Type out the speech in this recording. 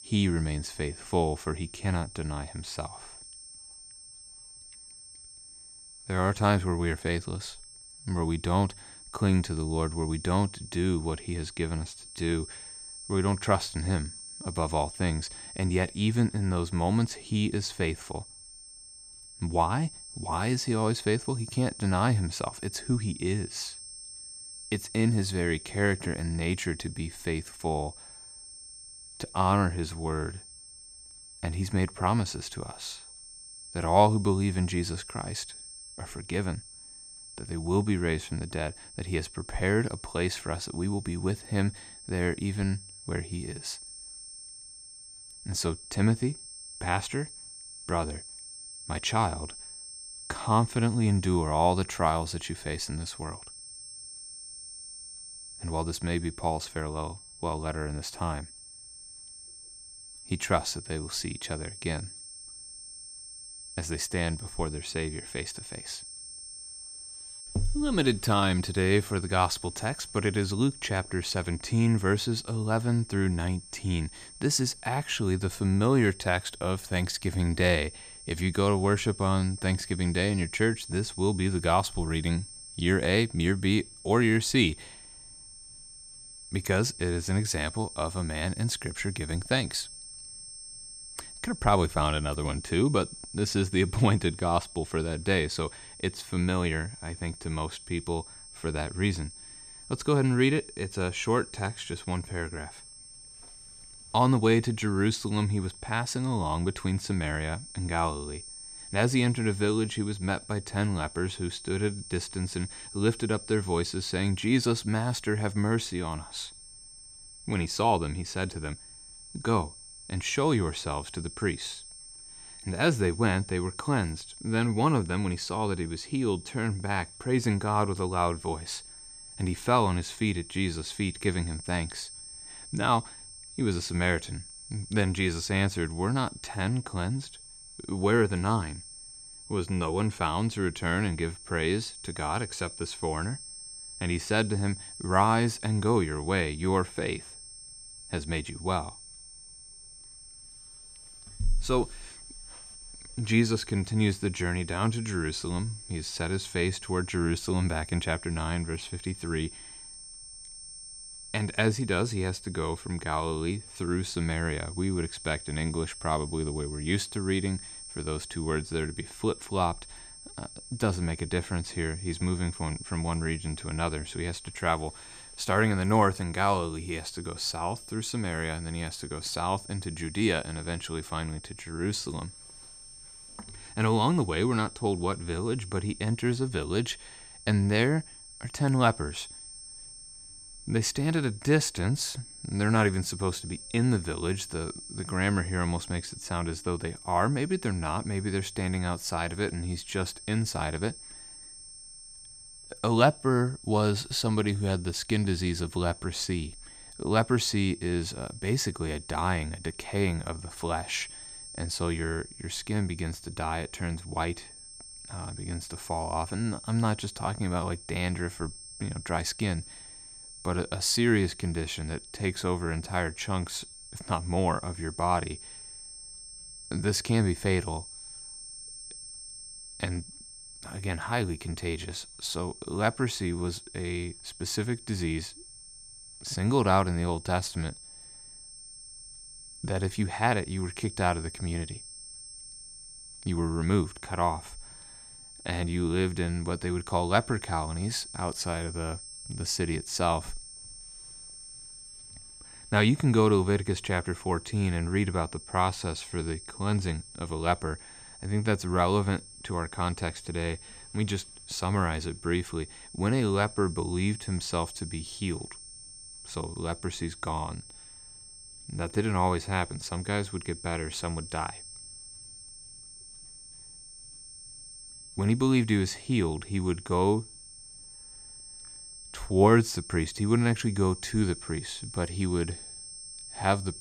he remains faithful, for he cannot deny himself. There are times where we are faithless, where we don't cling to the Lord, where we don't do what he has given us to do, where we don't trust in him above all things. And yet, even in those moments, he is faithful. Why? Why is he always faithful? He can't deny himself. It's who he is. It's in his very character and nature to be faithful, to honor his word. And he's made promises to us that all who believe in Jesus Christ are forgiven, that they will be raised from the dead, that he has prepared a place for us, that we will be with him there, even where he is. And so, Timothy, pastor, brother, my child, confidently endure all the trials that you face in this world. And while this may be Paul's farewell well letter in this time he trusts that they will see each other again as they stand before their savior face to face. Limited time today for the gospel text but it is Luke chapter 17 verses 11 through 19. This is actually the familiar text of Thanksgiving Day. If you go to worship on Thanksgiving Day in your church, this will be the gospel reading, year A, year B, or year C, because it is an example of a man in Scripture giving thanks. Could have probably found another one too, but this is the appointed gospel for that day, so it's familiar, I think, to most people for that reason. Let's go ahead and read it. It's a short text, just one paragraph. On the way to Jerusalem, he was passing along between Samaria and Galilee, and as he entered a village, he was met by ten lepers, who stood at a distance and lifted up their voices, saying, Jesus, Master, have mercy on us. When he saw them, he said to them, Go and show yourselves to the priests. And as they went, they were cleansed. Then one of them, when he saw that he was healed, turned back, praising God with a loud voice. And he fell on his feet at Jesus' feet, giving him thanks. Now, he was a Samaritan. Then Jesus answered, Were not ten cleansed? Where are the nine? Was no one found to return and give praise to God except this foreigner? And he said to him, Rise and go your way. Your faith has made you well. So Jesus continues the journey down to Jerusalem. He has set his face toward Jerusalem back in chapter 9, verse 53. And as he does, he has to go from Galilee through Samaria. We would expect in English, probably the way we're used to reading, for those two words there to be flip flopped. Uh, doesn't make a difference here. He's moving from, from one region to another. So he has to travel, starting in the north in Galilee, he has to go south through Samaria, and then he has to go south into Judea, and eventually, finally, to Jerusalem. And along the way, we're not told what village, but he enters a village, and there are ten lepers. They stand at a distance. And they're not even supposed to be in the village. the The grammar here almost makes it sound as though they are. Maybe they're not. Maybe they're standing outside of it, and he's just inside of it. A leper was somebody who had the skin disease of leprosy. Leprosy is uh, basically a dying, a decaying of the flesh, and so your your skin begins to die. It turns white, uh, begins to fall off. And I'm not just talking about like dandruff or you know dry skin. But a serious condition that takes over entire chunks, if not more, of your body. This can be fatal and, again, highly contagious. So, leprosy was a specific disease singled out in the Old Testament that if you had it, you were kicked out of the community. You were removed, cut off. And you lived in what they would call leper colonies outside of the, the city itself now you can go to leviticus chapter 14 and read about the process for the cleansing of a leper i think that's relevant to our context today let me just summarize it briefly when a leper believed himself to be healed so leprosy's gone that didn't always happen some guys would get better some would die when he believed he was healed he would go Towards the priest. He wouldn't actually go to the priest, but he would have the